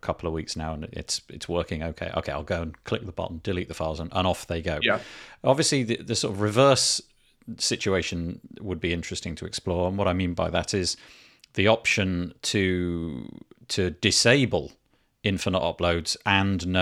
couple of weeks now and it's it's working okay okay i'll go and click the button delete the files and, and off they go yeah obviously the, the sort of reverse situation would be interesting to explore and what i mean by that is the option to to disable infinite uploads and